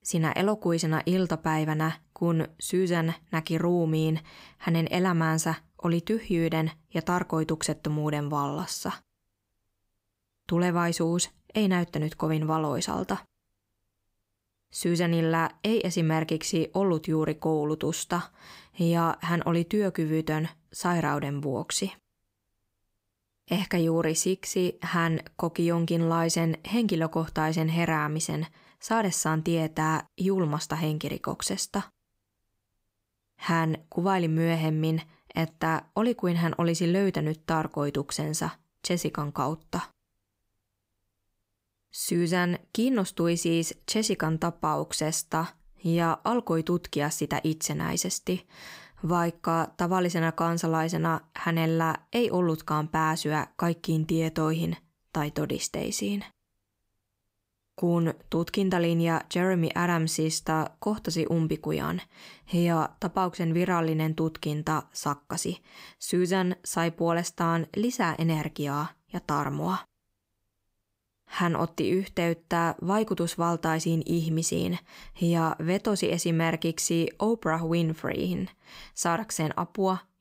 Sinä elokuisena iltapäivänä, kun Sysän näki ruumiin hänen elämäänsä, oli tyhjyyden ja tarkoituksettomuuden vallassa. Tulevaisuus ei näyttänyt kovin valoisalta. Syysenillä ei esimerkiksi ollut juuri koulutusta ja hän oli työkyvytön sairauden vuoksi. Ehkä juuri siksi hän koki jonkinlaisen henkilökohtaisen heräämisen saadessaan tietää julmasta henkirikoksesta. Hän kuvaili myöhemmin, että oli kuin hän olisi löytänyt tarkoituksensa Jessican kautta. Susan kiinnostui siis Jessican tapauksesta ja alkoi tutkia sitä itsenäisesti, vaikka tavallisena kansalaisena hänellä ei ollutkaan pääsyä kaikkiin tietoihin tai todisteisiin kun tutkintalinja Jeremy Adamsista kohtasi umpikujan ja tapauksen virallinen tutkinta sakkasi. Susan sai puolestaan lisää energiaa ja tarmoa. Hän otti yhteyttä vaikutusvaltaisiin ihmisiin ja vetosi esimerkiksi Oprah Winfreyin saadakseen apua